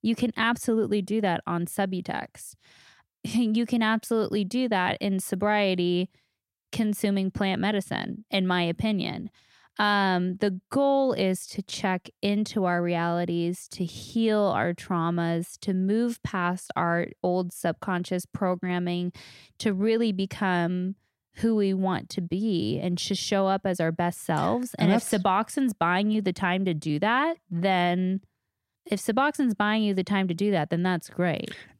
you can absolutely do that on Subutex. You can absolutely do that in sobriety, consuming plant medicine, in my opinion. Um, the goal is to check into our realities, to heal our traumas, to move past our old subconscious programming, to really become who we want to be and to show up as our best selves. And, and if Suboxone's buying you the time to do that, then if suboxone's buying you the time to do that then that's great